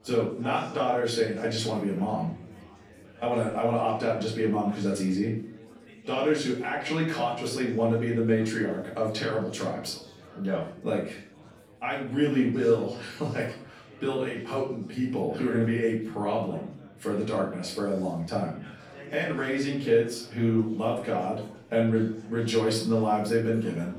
So, not daughters saying, "I just want to be a mom." I want to I want to opt out and just be a mom because that's easy daughters who actually consciously want to be the matriarch of terrible tribes. yeah, like, i really will like build a potent people who are going to be a problem for the darkness for a long time. and raising kids who love god and re- rejoice in the lives they've been given